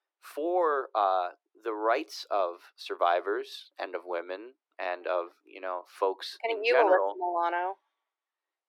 for uh, the rights of survivors and of women and of you know folks in general.